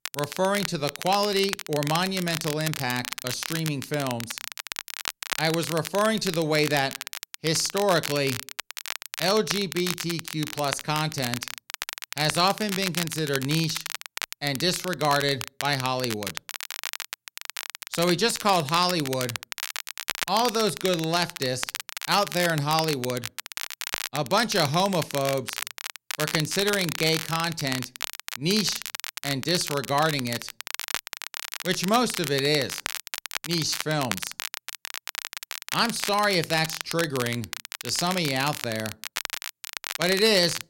referring to the quality or monumental impact of streaming films. I was referring to the way that historically LGBTQ plus content has often been considered niche and disregarded by Hollywood. So we just called Hollywood all those good leftists out there in Hollywood a bunch of homophobes for considering gay content niche and disregarding it, which most of it is. Niche films. I'm sorry if that's triggering to some of you out there, but it is